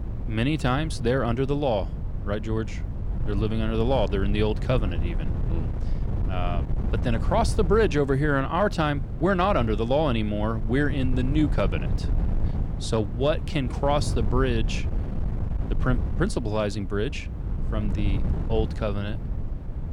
many times they're under the law, right, George? They're living under the law. They're in the old covenant, even. Mm. Uh, but then across the bridge over here in our time, we're not under the law anymore. We're in the new covenant. So, what can cross the bridge, the prim- principalizing bridge from the old covenant